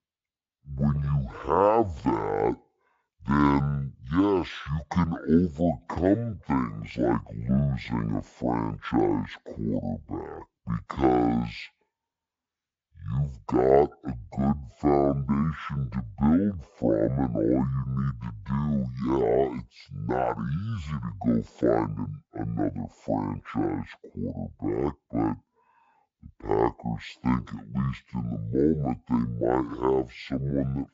it, when you have that, then yes, you can overcome things like losing a franchise quarterback because. You've got a good foundation to build from, and all you need to do, yeah, it's not easy to go find an, another franchise quarterback, but the Packers think, at least in the moment, they might have someone